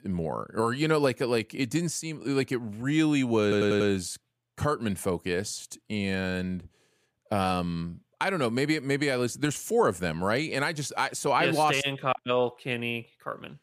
more? Or, you know, like, like it didn't seem like it really was Cartman focused. And um I don't know. Maybe, maybe I listened. There's four of them, right? And I just, I, so I yes, lost. Stan Kyle, Kenny, Cartman